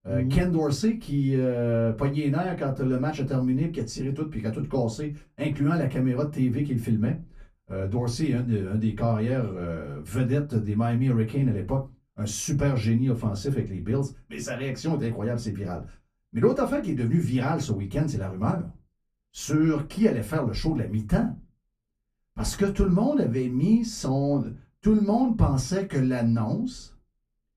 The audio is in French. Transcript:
Ken Dorsey, qui a euh, pogné les nerfs quand le match a terminé, puis qui a tiré tout, puis qui a tout cassé, incluant la caméra de TV qu'il filmait. Dorsey, un, de, un des carrières vedettes des Miami Hurricanes à l'époque. Un super génie offensif avec les Bills. Mais sa réaction est incroyable, c'est viral. Mais l'autre affaire qui est devenue virale ce week-end, c'est la rumeur sur qui allait faire le show de la mi-temps. Parce que tout le monde avait mis son. Tout le monde pensait que l'annonce,